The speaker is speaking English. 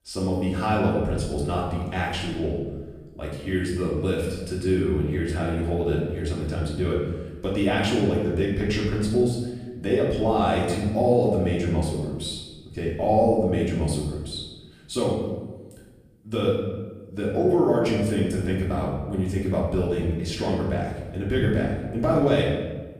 some of the high level principles not the actual like here's the lift to do and here's how you hold it and here's how many times you do it but the actual like the big picture principles they apply to all of the major muscle groups okay all of the major muscle groups so the the overarching thing to think about when you think about building a stronger back and a bigger back and by the way